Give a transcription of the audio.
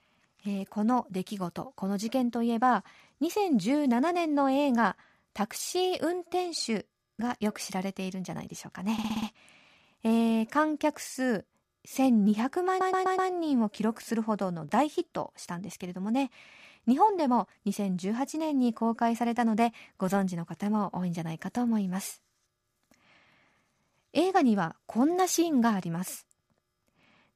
えー、この出来事この事件といえば2017年の映画タクシー運転手がよく知られているんじゃないでしょうかね、えー、観客数1200万人を記録するほどの大ヒットをしたんですけれどもね日本でも2018年に公開されたのでご存知の方も多いんじゃないかと思います映画にはこんなシーンがあります